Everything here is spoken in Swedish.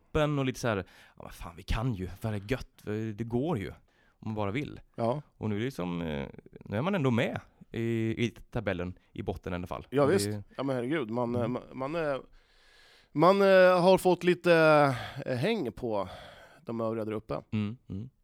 och lite så här, ja fan vi kan ju, det är gött, det går ju! Om man bara vill. Ja. Och nu är, det som, nu är man ändå med i, i tabellen i botten i alla fall. Ja och visst, vi, ja men herregud man, mm. man, man, man, man man har fått lite häng på de övriga där mm, mm.